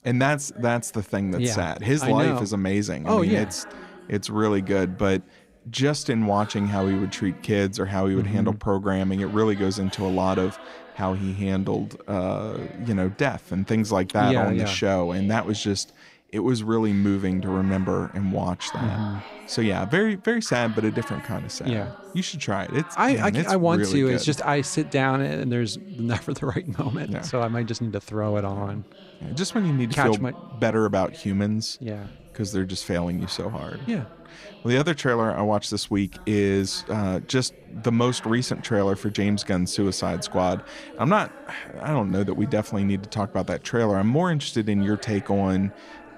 And that's that's the thing that's sad. His life is amazing. Oh yeah, it's it's really good. But just in watching how he would treat kids or how he would Mm -hmm. handle programming, it really goes into a lot of how he handled uh, you know death and things like that on the show. And that was just it was really moving to remember and watch that. Mm -hmm. So yeah, very very sad, but a different kind of sad. Yeah, you should try it. It's I I I want to. It's just I sit down and there's never the right moment. So I might just need to throw it on. Just when you need to feel my- better about humans, yeah, because they're just failing you so hard. Yeah. Well, the other trailer I watched this week is uh, just the most recent trailer for James Gunn's Suicide Squad. I'm not. I don't know that we definitely need to talk about that trailer. I'm more interested in your take on.